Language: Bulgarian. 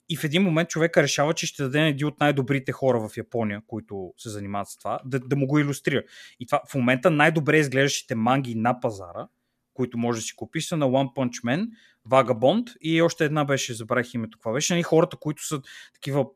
И в един момент човека решава, че ще даде на един от най-добрите хора в Япония, които се занимават с това, да, да, му го иллюстрира. И това в момента най-добре изглеждащите манги на пазара, които може да си купи, са на One Punch Man, Vagabond и още една беше, забравих името, какво беше, И хората, които са такива